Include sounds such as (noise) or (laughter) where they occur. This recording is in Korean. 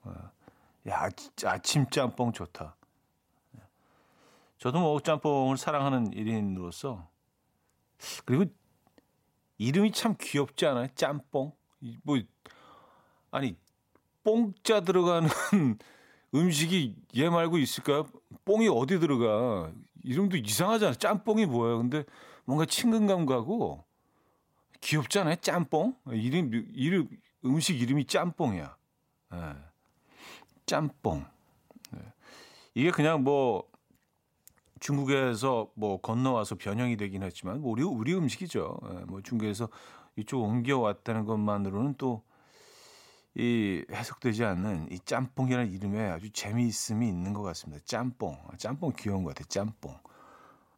야 아침 짬뽕 좋다. 저도 먹뭐 짬뽕을 사랑하는 일인으로서 그리고. 이름이 참 귀엽지 않아요 짬뽕 뭐~ 아니 뽕자 들어가는 (laughs) 음식이 얘 말고 있을까요 뽕이 어디 들어가 이름도 이상하지 않아요 짬뽕이 뭐예요 근데 뭔가 친근감 가고 귀엽지 않아요 짬뽕 이름 이름 음식 이름이 짬뽕이야 네. 짬뽕 네. 이게 그냥 뭐~ 중국에서 뭐 건너와서 변형이 되긴 했지만 뭐 우리 우리 음식이죠. 네, 뭐 중국에서 이쪽 옮겨왔다는 것만으로는 또이 해석되지 않는 이 짬뽕이라는 이름에 아주 재미있음이 있는 것 같습니다. 짬뽕, 짬뽕 귀여운 것 같아. 요 짬뽕